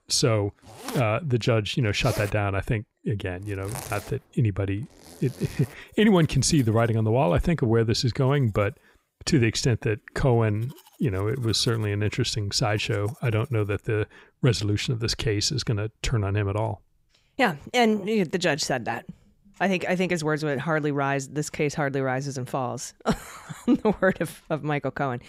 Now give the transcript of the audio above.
So uh, the judge, you know, shut that down. I think again, you know, not that anybody. It, it, anyone can see the writing on the wall. I think of where this is going, but to the extent that Cohen, you know, it was certainly an interesting sideshow. I don't know that the resolution of this case is going to turn on him at all. Yeah, and you know, the judge said that. I think I think his words would hardly rise. This case hardly rises and falls on the word of, of Michael Cohen.